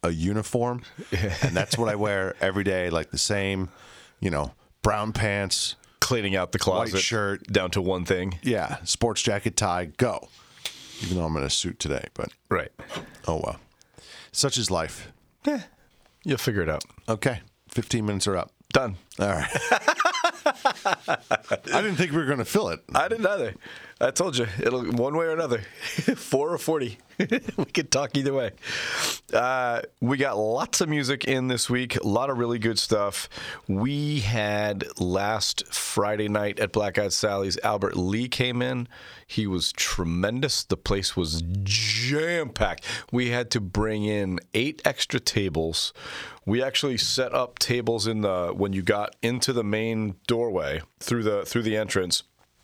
a uniform and that's what i wear every day like the same you know brown pants cleaning out the closet white shirt down to one thing yeah sports jacket tie go even though i'm in a suit today but right oh well such is life yeah you'll figure it out okay 15 minutes are up done all right i didn't think we were gonna fill it i didn't either I told you it'll one way or another, four or forty. We could talk either way. Uh, we got lots of music in this week, a lot of really good stuff. We had last Friday night at Blackout Sally's. Albert Lee came in; he was tremendous. The place was jam packed. We had to bring in eight extra tables. We actually set up tables in the when you got into the main doorway through the through the entrance